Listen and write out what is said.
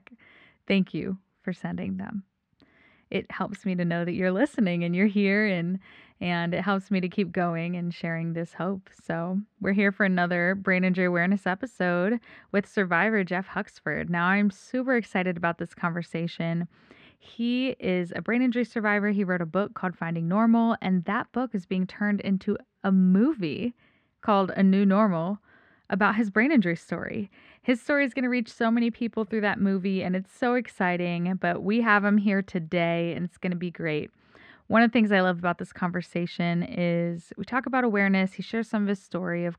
thank you for sending them it helps me to know that you're listening and you're here and and it helps me to keep going and sharing this hope so we're here for another brain injury awareness episode with survivor Jeff Huxford now i'm super excited about this conversation he is a brain injury survivor he wrote a book called Finding Normal and that book is being turned into a movie called A New Normal about his brain injury story. His story is gonna reach so many people through that movie and it's so exciting, but we have him here today and it's gonna be great. One of the things I love about this conversation is we talk about awareness, he shares some of his story, of